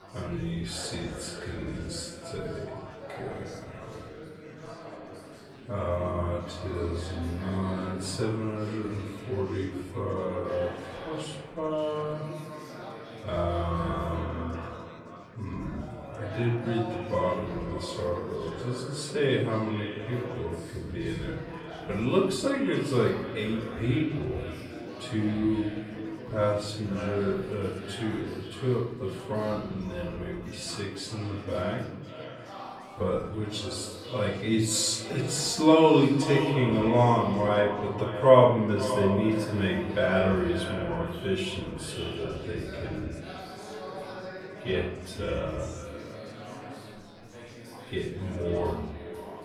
how many seats can this take uh, uh, 2009 745 horsepower um, Hmm. i did read the bottom of this article. it doesn't say how many people it can be in it but it looks like it's like eight people two passenger uh, two, uh, two up the front and then maybe six in the back but which is like it's it's slowly ticking along right but the problem is they need to make batteries more efficient so that they can get uh, get more